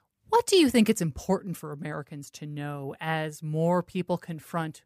what do you think it's important for Americans to know as more people confront